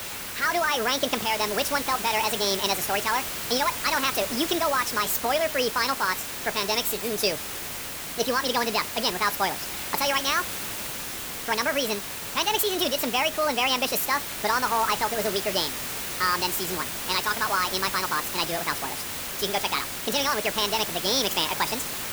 How do I rank and compare them? Which one felt better as a game and as a storyteller? And you know what? I don't have to. You can go watch my spoiler free final thoughts for Pandemic Season 2 if you want me to go into depth. Again, without spoilers. I'll tell you right now. For a number of reasons. Pandemic season two did some very cool and very ambitious stuff, but on the whole, I felt it was a weaker game um, than season one. And I talk about why in my final thoughts, and I do it without spoilers. So you can go check that out. Continuing on with your pandemic the game expan- questions,